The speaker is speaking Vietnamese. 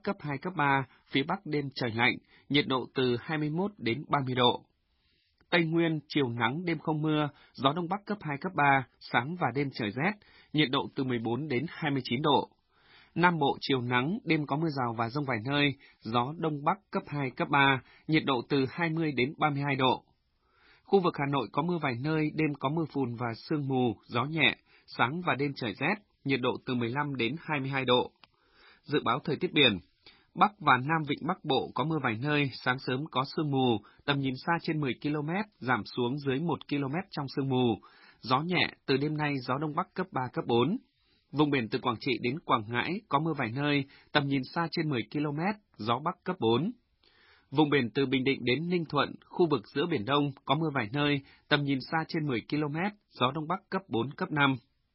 cấp 2, cấp 3, phía bắc đêm trời lạnh, nhiệt độ từ 21 đến 30 độ. Tây Nguyên, chiều nắng, đêm không mưa, gió đông bắc cấp 2, cấp 3, sáng và đêm trời rét, nhiệt độ từ 14 đến 29 độ. Nam Bộ, chiều nắng, đêm có mưa rào và rông vài nơi, gió đông bắc cấp 2, cấp 3, nhiệt độ từ 20 đến 32 độ. Khu vực Hà Nội có mưa vài nơi, đêm có mưa phùn và sương mù, gió nhẹ, Sáng và đêm trời rét, nhiệt độ từ 15 đến 22 độ. Dự báo thời tiết biển, Bắc và Nam Vịnh Bắc Bộ có mưa vài nơi, sáng sớm có sương mù, tầm nhìn xa trên 10 km giảm xuống dưới 1 km trong sương mù, gió nhẹ, từ đêm nay gió đông bắc cấp 3 cấp 4. Vùng biển từ Quảng Trị đến Quảng Ngãi có mưa vài nơi, tầm nhìn xa trên 10 km, gió bắc cấp 4. Vùng biển từ Bình Định đến Ninh Thuận, khu vực giữa biển Đông có mưa vài nơi, tầm nhìn xa trên 10 km, gió đông bắc cấp 4 cấp 5.